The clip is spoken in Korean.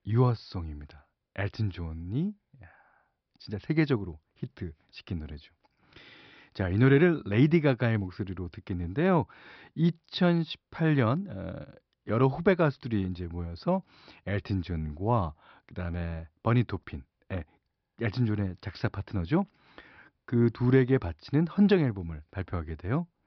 유아송입니다. 엘튼 존이 진짜 세계적으로 히트 시킨 노래죠. 자, 이 노래를 레이디 가가의 목소리로 듣겠는데요. 2018년. 여러 후배 가수들이 이제 모여서 엘튼 존과 그 다음에 버니 토핀, 네, 엘튼 존의 작사 파트너죠. 그 둘에게 바치는 헌정 앨범을 발표하게 돼요.